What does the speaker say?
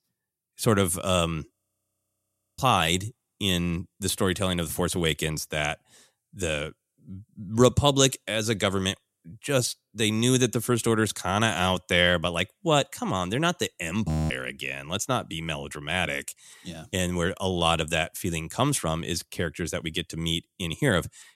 sort of um implied in the storytelling of the Force Awakens that the Republic as a government. Just they knew that the first order is kind of out there, but like, what come on, they're not the empire again. Let's not be melodramatic. Yeah, and where a lot of that feeling comes from is characters that we get to meet in here of